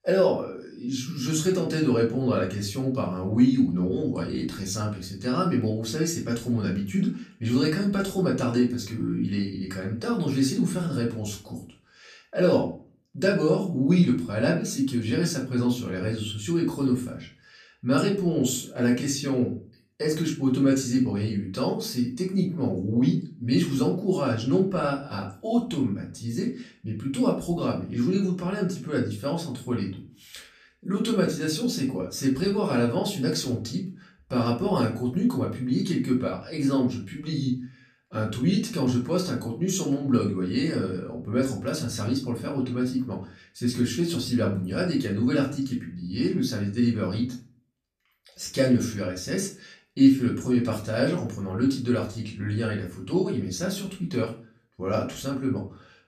Alors, je, je serais tenté de répondre à la question par un oui ou non, vous voyez, très simple, etc. Mais bon, vous savez, c'est pas trop mon habitude, mais je voudrais quand même pas trop m'attarder parce que il est, il est quand même tard. Donc, je vais essayer de vous faire une réponse courte. Alors, d'abord, oui, le préalable, c'est que gérer sa présence sur les réseaux sociaux est chronophage. Ma réponse à la question est-ce que je peux automatiser pour gagner du temps C'est techniquement oui, mais je vous encourage non pas à automatiser, mais plutôt à programmer. Et je voulais vous parler un petit peu de la différence entre les deux. L'automatisation, c'est quoi C'est prévoir à l'avance une action type par rapport à un contenu qu'on va publier quelque part. Exemple, je publie un tweet quand je poste un contenu sur mon blog. Vous voyez, euh, on peut mettre en place un service pour le faire automatiquement. C'est ce que je fais sur Et Dès qu'un nouvel article est publié, le service DeliverIt scanne le flux RSS et fait le premier partage en prenant le titre de l'article, le lien et la photo, il met ça sur Twitter. Voilà, tout simplement.